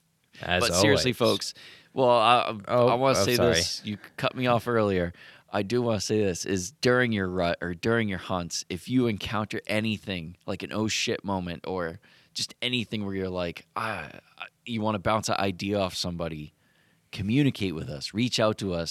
always. seriously, folks. Well, I, oh, I want to oh, say oh, this. You cut me off earlier. I do want to say this is during your rut or during your hunts. If you encounter anything like an oh shit moment or just anything where you're like, ah, you want to bounce an idea off somebody. Communicate with us, reach out to